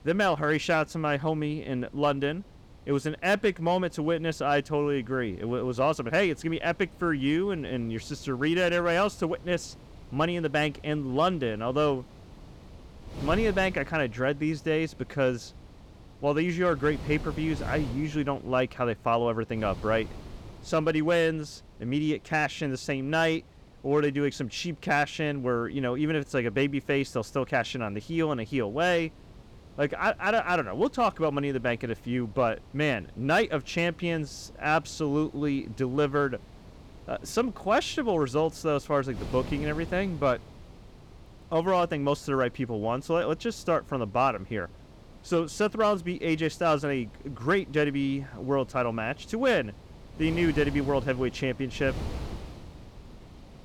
The Mel, hurry, shout out to my homie in London. It was an epic moment to witness. I totally agree. It, w- it was awesome. But hey, it's going to be epic for you and-, and your sister Rita and everybody else to witness Money in the Bank in London. Although, Money in the Bank, I kind of dread these days because while they usually are great pay per views, I usually don't like how they follow everything up, right? Somebody wins, immediate cash in the same night, or they do like some cheap cash in where, you know, even if it's like a baby face, they'll still cash in on the heel in a heel way. Like, I, I, don't, I don't know. We'll talk about Money in the Bank in a few, but man, Night of Champions absolutely delivered uh, some questionable results, though, as far as like the booking and everything. But overall, I think most of the right people won. So let's just start from the bottom here. So Seth Rollins beat AJ Styles in a great WWE World title match to win the new WWE world heavyweight championship